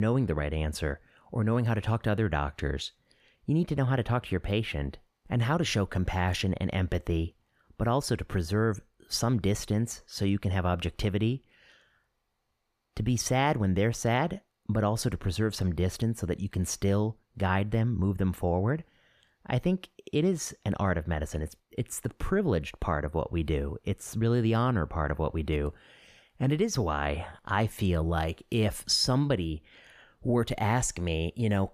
the right answer or knowing how to talk to other doctors you need to know how to talk to your patient and how to show compassion and empathy but also to preserve some distance so you can have objectivity to be sad when they're sad but also to preserve some distance so that you can still guide them move them forward i think it is an art of medicine it's it's the privileged part of what we do it's really the honor part of what we do and it is why i feel like if somebody were to ask me you know